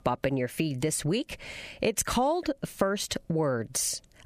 up in your feed this week. It's called First Words,